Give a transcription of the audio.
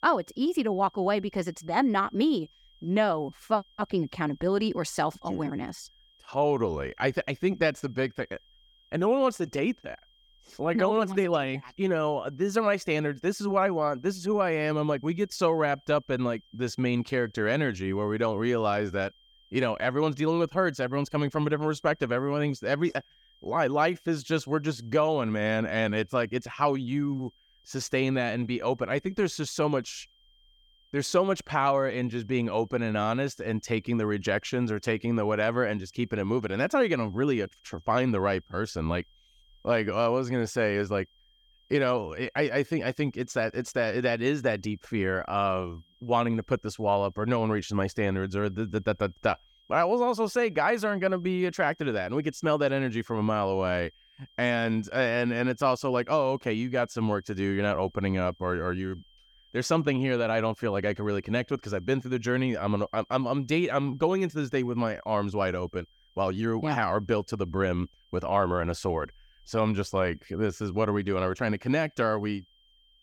oh, it's easy to walk away because it's them, not me. No fucking accountability or self awareness. Totally, I th- I think that's the big thing, and no one wants to date that. Like, no, no one, one wants, wants to be like you know these are my standards. This is what I want. This is who I am. I'm like we get so wrapped up in like this main character energy where we don't realize that. You know, everyone's dealing with hurts. Everyone's coming from a different perspective. Everyone's every life is just, we're just going, man. And it's like, it's how you sustain that and be open. I think there's just so much, there's so much power in just being open and honest and taking the rejections or taking the whatever and just keeping it moving. And that's how you're going to really find the right person. Like, like what I was going to say is like, you know, I, I think I think it's that it's that that is that deep fear of wanting to put this wall up, or no one reaches my standards, or the the the, the, the. But I will also say, guys aren't going to be attracted to that, and we could smell that energy from a mile away. And and and it's also like, oh, okay, you got some work to do. You're not opening up, or or you. There's something here that I don't feel like I can really connect with because I've been through the journey. I'm, an, I'm I'm I'm date I'm going into this day with my arms wide open, while you yeah. are built to the brim with armor and a sword. So I'm just like, this is what are we doing? Are we trying to connect or are we